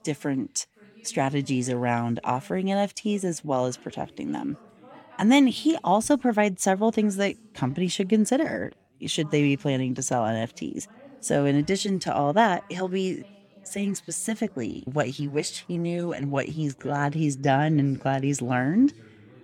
different strategies around offering nfts as well as protecting them and then he also provides several things that companies should consider should they be planning to sell nfts so in addition to all that he'll be saying specifically what he wished he knew and what he's glad he's done and glad he's learned